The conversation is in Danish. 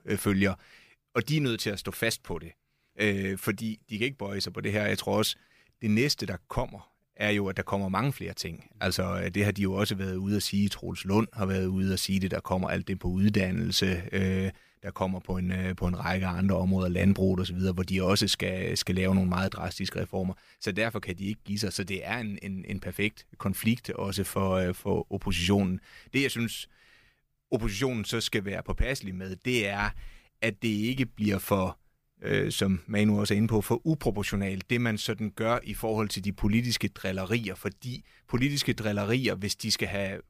øh, følger. Og de er nødt til at stå fast på det. Øh, fordi de kan ikke bøje sig på det her, jeg tror også, det næste, der kommer er jo, at der kommer mange flere ting. Altså, det har de jo også været ude at sige. Troels Lund har været ude at sige det. Der kommer alt det på uddannelse. Øh, der kommer på en, øh, på en række andre områder, landbrug og så videre, hvor de også skal, skal lave nogle meget drastiske reformer. Så derfor kan de ikke give sig. Så det er en, en, en perfekt konflikt også for, øh, for oppositionen. Det, jeg synes, oppositionen så skal være påpasselig med, det er, at det ikke bliver for Øh, som man nu også er inde på, for uproportionalt det, man sådan gør i forhold til de politiske drillerier. Fordi politiske drillerier, hvis de skal have